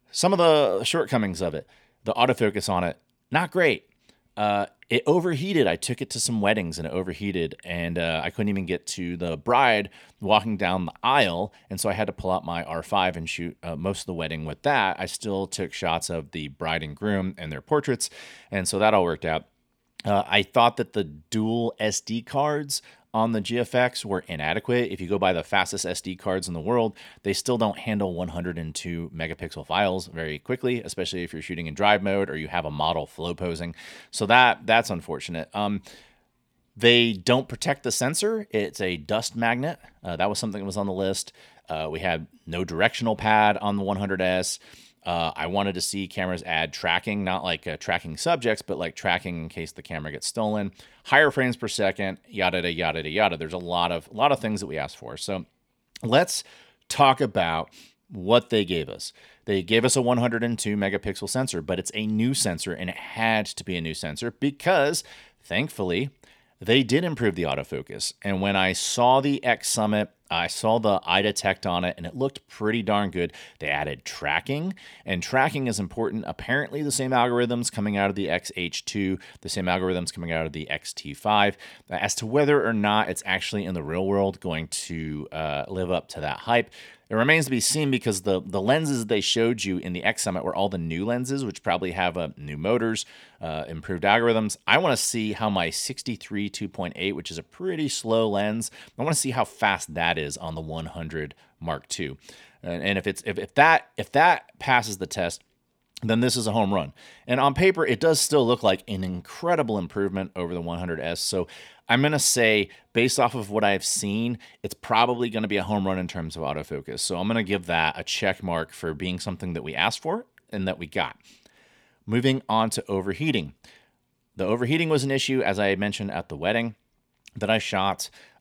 some of the shortcomings of it the autofocus on it not great uh it overheated. I took it to some weddings and it overheated, and uh, I couldn't even get to the bride walking down the aisle. And so I had to pull out my R5 and shoot uh, most of the wedding with that. I still took shots of the bride and groom and their portraits. And so that all worked out. Uh, I thought that the dual SD cards. On the GFX were inadequate. If you go by the fastest SD cards in the world, they still don't handle 102 megapixel files very quickly, especially if you're shooting in drive mode or you have a model flow posing. So that, that's unfortunate. Um, they don't protect the sensor, it's a dust magnet. Uh, that was something that was on the list. Uh, we had no directional pad on the 100S. Uh, I wanted to see cameras add tracking, not like uh, tracking subjects, but like tracking in case the camera gets stolen. Higher frames per second, yada yada yada yada. There's a lot of lot of things that we asked for. So, let's talk about what they gave us. They gave us a 102 megapixel sensor, but it's a new sensor, and it had to be a new sensor because, thankfully, they did improve the autofocus. And when I saw the X Summit i saw the eye detect on it and it looked pretty darn good they added tracking and tracking is important apparently the same algorithms coming out of the xh2 the same algorithms coming out of the xt5 as to whether or not it's actually in the real world going to uh, live up to that hype it remains to be seen because the, the lenses they showed you in the x summit were all the new lenses which probably have uh, new motors uh, improved algorithms i want to see how my 63 2.8 which is a pretty slow lens i want to see how fast that is on the 100 mark II. and, and if it's if, if that if that passes the test then this is a home run. And on paper, it does still look like an incredible improvement over the 100S. So I'm gonna say, based off of what I've seen, it's probably gonna be a home run in terms of autofocus. So I'm gonna give that a check mark for being something that we asked for and that we got. Moving on to overheating. The overheating was an issue, as I mentioned at the wedding that I shot. Uh,